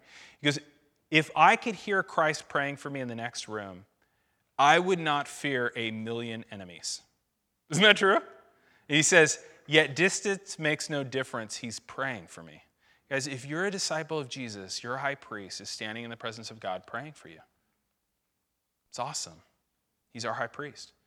He goes, if I could hear Christ praying for me in the next room, I would not fear a million enemies. Isn't that true? And he says, yet distance makes no difference. He's praying for me. Guys, if you're a disciple of Jesus, your high priest is standing in the presence of God praying for you. It's awesome. He's our high priest.